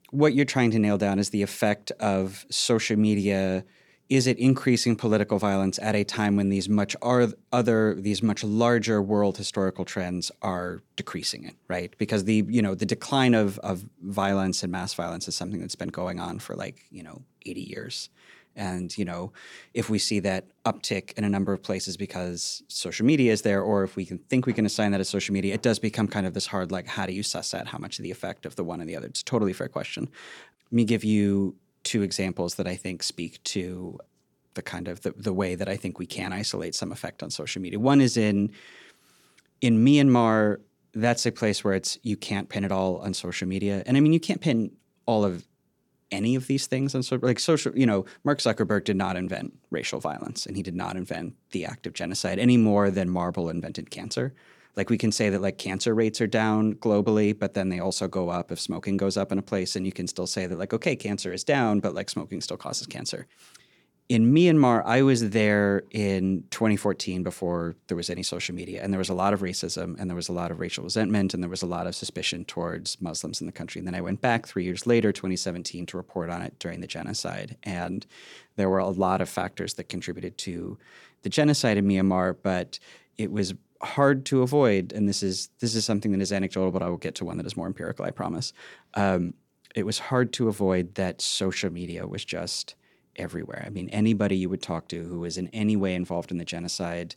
what you're trying to nail down is the effect of social media. Is it increasing political violence at a time when these much are other, these much larger world historical trends are decreasing it, right? Because the, you know, the decline of of violence and mass violence is something that's been going on for like, you know, 80 years. And you know, if we see that uptick in a number of places because social media is there, or if we can think we can assign that as social media, it does become kind of this hard. Like, how do you suss that? How much of the effect of the one and the other? It's a totally fair question. Let me give you two examples that I think speak to the kind of the, the way that I think we can isolate some effect on social media. One is in in Myanmar. That's a place where it's you can't pin it all on social media, and I mean you can't pin all of any of these things and so like social you know Mark Zuckerberg did not invent racial violence and he did not invent the act of genocide any more than marble invented cancer like we can say that like cancer rates are down globally but then they also go up if smoking goes up in a place and you can still say that like okay cancer is down but like smoking still causes cancer in Myanmar, I was there in 2014 before there was any social media. and there was a lot of racism and there was a lot of racial resentment and there was a lot of suspicion towards Muslims in the country. and then I went back three years later, 2017 to report on it during the genocide. and there were a lot of factors that contributed to the genocide in Myanmar, but it was hard to avoid, and this is this is something that is anecdotal, but I'll get to one that is more empirical, I promise. Um, it was hard to avoid that social media was just Everywhere. I mean, anybody you would talk to who was in any way involved in the genocide,